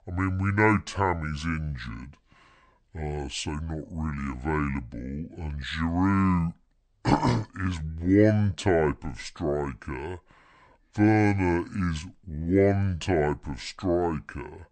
I mean, we know Tammy's injured, uh, so not really available, and Giroud is one type of striker, Werner is one type of striker,